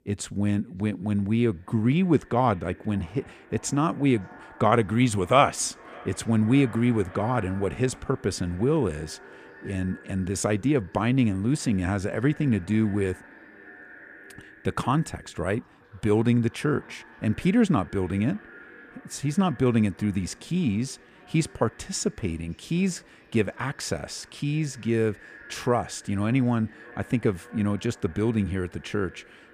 it's when when, when we agree with god like when he, it's not we god agrees with us it's when we agree with god and what his purpose and will is And and this idea of binding and loosing has everything to do with the context right building the church and peter's not building it he's not building it through these keys he's participating keys give access keys give Trust. You know, anyone, I think of, you know, just the building here at the church.